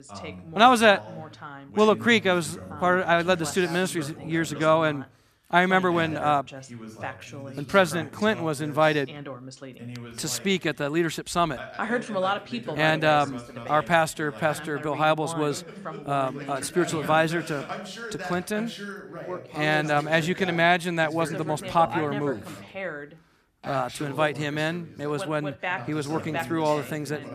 When I was at Willow Creek, I was part—I led the student ministries years ago, and I remember when uh, when President Clinton was invited to speak at the Leadership Summit, and. Um, our pastor, Pastor Bill Hybels, was um, a spiritual advisor to, to Clinton. And um, as you can imagine, that wasn't the most popular move uh, to invite him in. It was when he was working through all the things that